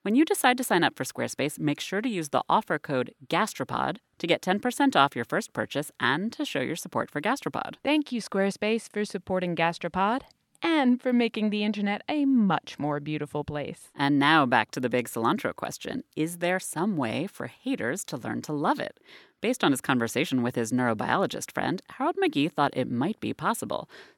When you decide to sign up for Squarespace, make sure to use the offer code GASTROPOD to get 10% off your first purchase and to show your support for GASTROPOD. Thank you, Squarespace, for supporting GASTROPOD. And for making the internet a much more beautiful place. And now back to the big cilantro question Is there some way for haters to learn to love it? Based on his conversation with his neurobiologist friend, Harold McGee thought it might be possible.